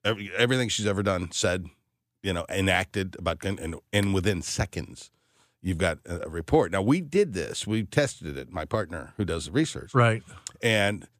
Every, everything she's ever done, said, you know, enacted about gun and, and within seconds, you've got a report now we did this we tested it my partner who does the research right and